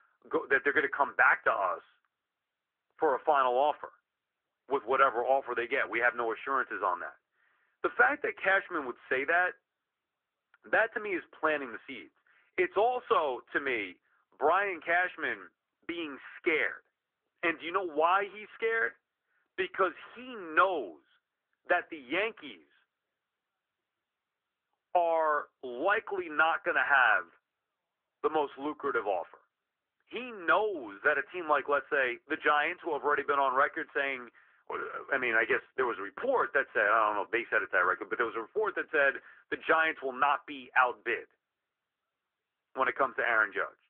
go- that they're going to come back to us for a final offer. With whatever offer they get. We have no assurances on that. The fact that Cashman would say that, that to me is planting the seeds. It's also to me, Brian Cashman being scared. And do you know why he's scared? Because he knows that the Yankees are likely not going to have the most lucrative offer. He knows that a team like, let's say, the Giants, who have already been on record saying, I mean, I guess there was a report that said, I don't know if they said it directly, but there was a report that said the Giants will not be outbid when it comes to Aaron Judge.